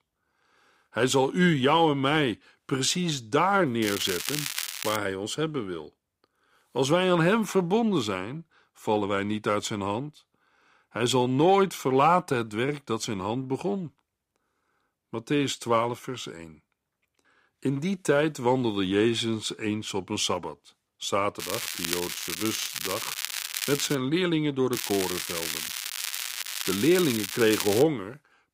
Hij zal u, jou en mij precies daar neerzetten waar hij ons hebben wil. Als wij aan hem verbonden zijn, vallen wij niet uit zijn hand. Hij zal nooit verlaten het werk dat zijn hand begon. Matthäus 12, vers 1. In die tijd wandelde Jezus eens op een sabbat, zaterdag, de Joodse rustdag, met zijn leerlingen door de korenvelden. De leerlingen kregen honger,